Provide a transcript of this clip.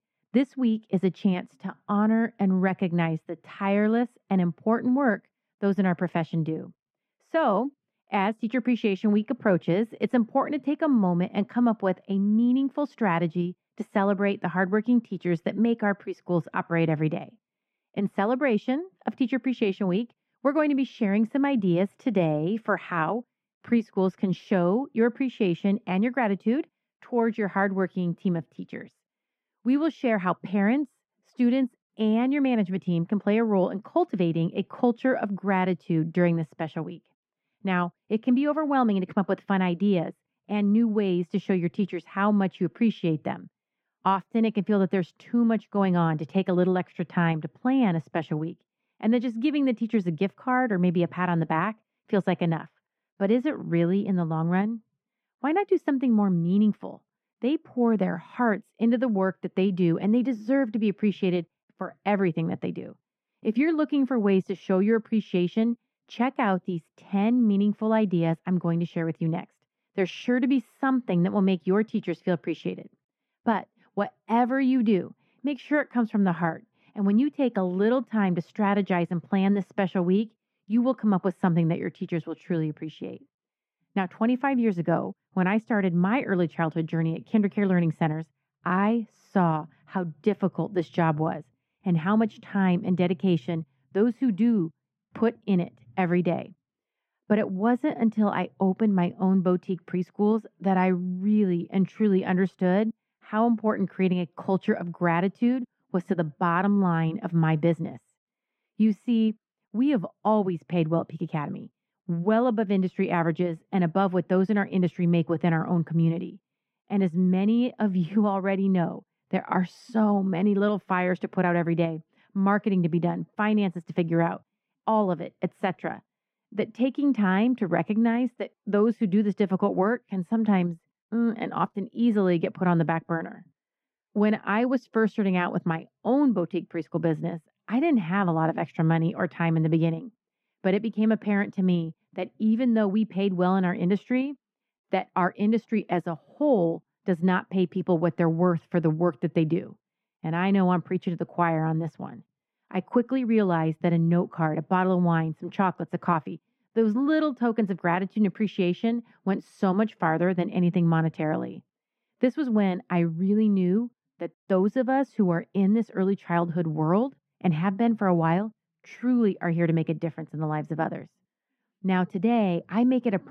this week is a chance to honor and recognize the tireless and important work those in our profession do. So, as Teacher Appreciation Week approaches, it's important to take a moment and come up with a meaningful strategy to celebrate the hardworking teachers that make our preschools operate every day. In celebration of Teacher Appreciation Week, we're going to be sharing some ideas today for how preschools can show your appreciation and your gratitude towards your hardworking team of teachers. We will share how parents, students, and your management team can play a role in cultivating a culture of gratitude during this special week. Now, it can be overwhelming to come up with fun ideas and new ways to show your teachers how much you appreciate them. Often it can feel that there's too much going on to take a little extra time to plan a special week, and that just giving the teachers a gift card or maybe a pat on the back feels like enough. But is it really in the long run? Why not do something more meaningful? They pour their hearts into the work that they do, and they deserve to be appreciated for everything that they do. If you're looking for ways to show your appreciation, Check out these 10 meaningful ideas I'm going to share with you next. There's sure to be something that will make your teachers feel appreciated. But whatever you do, make sure it comes from the heart. And when you take a little time to strategize and plan this special week, you will come up with something that your teachers will truly appreciate. Now, 25 years ago, when I started my early childhood journey at Kindercare Learning Centers, I saw how difficult this job was and how much time and dedication those who do Put in it every day. But it wasn't until I opened my own boutique preschools that I really and truly understood how important creating a culture of gratitude was to the bottom line of my business. You see, we have always paid well at Peak Academy, well above industry averages and above what those in our industry make within our own community. And as many of you already know, there are so many little fires to put out every day, marketing to be done, finances to figure out all of it, etc. that taking time to recognize that those who do this difficult work can sometimes mm, and often easily get put on the back burner. When I was first starting out with my own boutique preschool business, I didn't have a lot of extra money or time in the beginning, but it became apparent to me that even though we paid well in our industry, that our industry as a whole does not pay people what they're worth for the work that they do. And I know I'm preaching to the choir on this one. I quickly realized that a note card, a bottle of wine, some chocolates, a coffee, those little tokens of gratitude and appreciation went so much farther than anything monetarily. This was when I really knew that those of us who are in this early childhood world and have been for a while truly are here to make a difference in the lives of others. Now, today, I make it a